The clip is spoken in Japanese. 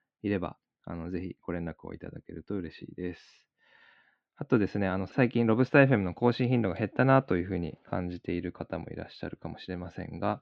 いれば、あとですねあの最近ロブスター FM の更新頻度が減ったなというふうに感じている方もいらっしゃるかもしれませんが